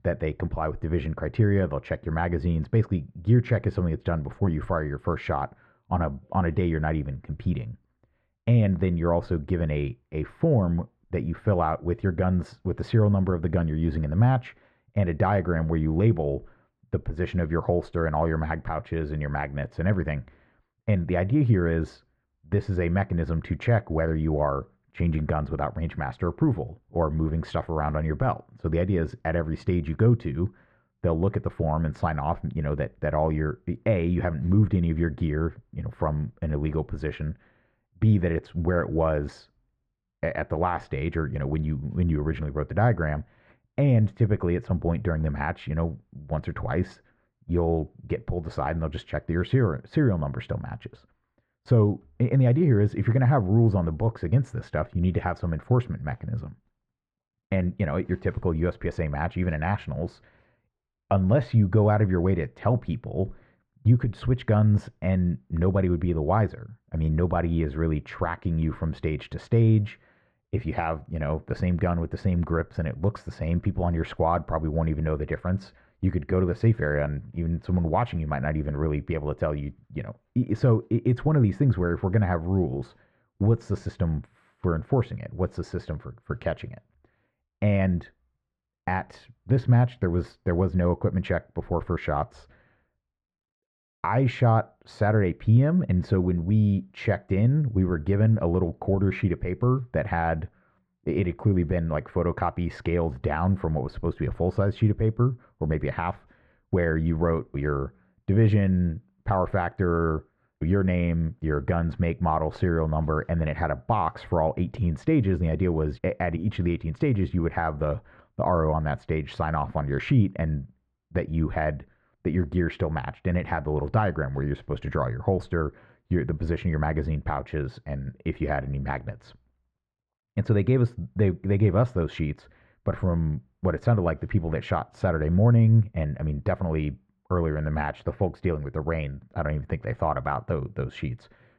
that they comply with division criteria, they'll check your magazines. Basically, gear check is something that's done before you fire your first shot on a on a day you're not even competing. And then you're also given a a form that you fill out with your guns with the serial number of the gun you're using in the match and a diagram where you label the position of your holster and all your mag pouches and your magnets and everything. And the idea here is this is a mechanism to check whether you are Changing guns without Range Master approval or moving stuff around on your belt. So the idea is, at every stage you go to, they'll look at the form and sign off. You know that that all your a you haven't moved any of your gear. You know from an illegal position. B that it's where it was at the last stage or you know when you when you originally wrote the diagram. And typically, at some point during the match, you know once or twice, you'll get pulled aside and they'll just check that your serial number still matches. So, and the idea here is if you're gonna have rules on the books against this stuff, you need to have some enforcement mechanism. And, you know, at your typical USPSA match, even in nationals, unless you go out of your way to tell people, you could switch guns and nobody would be the wiser. I mean, nobody is really tracking you from stage to stage. If you have, you know, the same gun with the same grips and it looks the same, people on your squad probably won't even know the difference. You could go to the safe area and even someone watching you might not even really be able to tell you, you know. So it's one of these things where if we're gonna have rules, what's the system for enforcing it? What's the system for, for catching it? And at this match, there was there was no equipment check before first shots. I shot Saturday p.m. And so when we checked in, we were given a little quarter sheet of paper that had it had clearly been like photocopy scaled down from what was supposed to be a full size sheet of paper, or maybe a half, where you wrote your division, power factor, your name, your guns, make, model, serial number, and then it had a box for all 18 stages. And the idea was at each of the 18 stages, you would have the, the RO on that stage sign off on your sheet and that you had that your gear still matched and it had the little diagram where you're supposed to draw your holster, your the position of your magazine pouches, and if you had any magnets. And so they gave us they they gave us those sheets, but from what it sounded like, the people that shot Saturday morning, and I mean, definitely earlier in the match, the folks dealing with the rain, I don't even think they thought about those, those sheets.